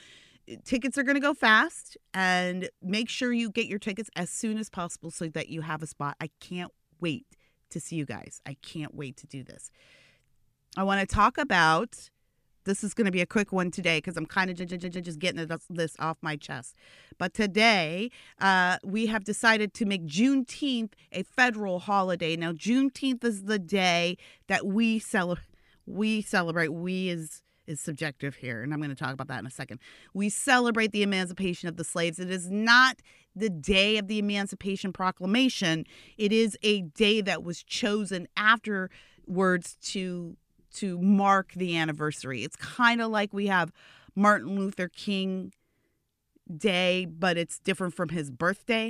tickets are gonna go fast and make sure you get your tickets as soon as possible so that you have a spot. I can't wait to see you guys. I can't wait to do this. I want to talk about this is going to be a quick one today because I'm kind of just getting this off my chest. But today uh, we have decided to make Juneteenth a federal holiday. Now Juneteenth is the day that we cel- we celebrate. We is is subjective here, and I'm going to talk about that in a second. We celebrate the emancipation of the slaves. It is not the day of the Emancipation Proclamation. It is a day that was chosen afterwards to to mark the anniversary. It's kind of like we have Martin Luther King Day, but it's different from his birthday